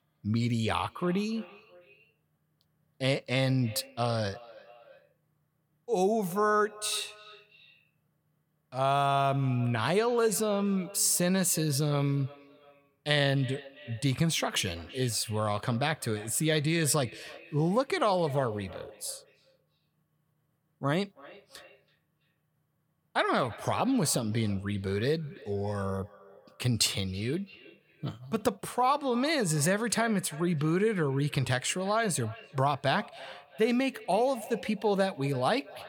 mediocrity and uh, overt um, nihilism, cynicism, and deconstruction is where I'll come back to it. It's the idea is like, look at all of our reboots right I don't have a problem with something being rebooted or continued uh-huh. but the problem is is every time it's rebooted or recontextualized or brought back they make all of the people that we like